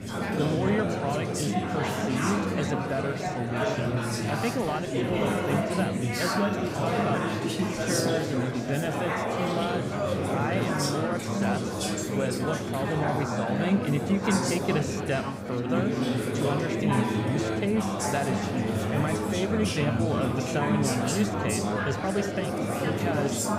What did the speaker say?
the more your product is perceived as a better solution i think a lot of people don't think to them as much we talk about features and maybe benefits too much i am more obsessed with what problem are we solving and if you can take it a step further to understand a use case that is huge and my favorite example of the selling on a use case is probably spanx because